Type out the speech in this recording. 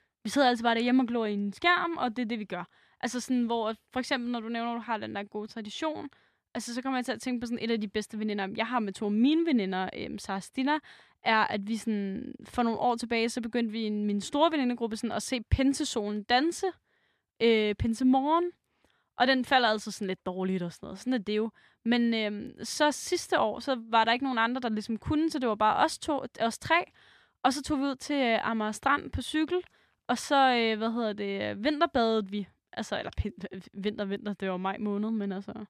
vi sidder altså bare derhjemme og glor i en skærm, og det er det, vi gør. Altså sådan, hvor for eksempel, når du nævner, at du har den der gode tradition, altså så kommer jeg til at tænke på sådan et af de bedste veninder, jeg har med to af mine veninder, øhm, er, at vi sådan, for nogle år tilbage, så begyndte vi i min store venindegruppe sådan at se Pentezonen danse, øh, og den falder altså sådan lidt dårligt og sådan noget. Sådan det er det jo. Men øh, så sidste år, så var der ikke nogen andre, der ligesom kunne, så det var bare os, to, os tre. Og så tog vi ud til øh, Amager Strand på cykel. Og så, hvad hedder det, vinterbadet vi. Altså, eller p- vinter, vinter, det var maj måned, men altså...